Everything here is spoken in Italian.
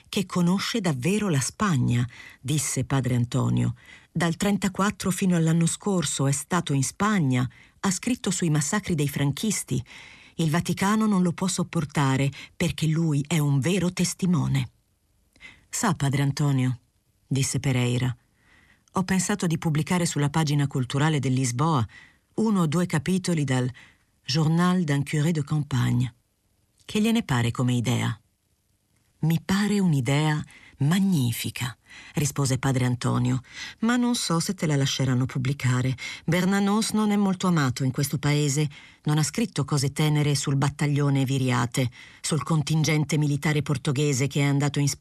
che conosce davvero la Spagna, disse padre Antonio. Dal 34 fino all'anno scorso è stato in Spagna, ha scritto sui massacri dei franchisti. Il Vaticano non lo può sopportare perché lui è un vero testimone. Sa, padre Antonio, disse Pereira, ho pensato di pubblicare sulla pagina culturale del Lisboa uno o due capitoli dal... Journal d'un curé de campagne. Che gliene pare come idea? Mi pare un'idea magnifica, rispose padre Antonio, ma non so se te la lasceranno pubblicare. Bernanos non è molto amato in questo paese, non ha scritto cose tenere sul battaglione Viriate, sul contingente militare portoghese che è andato in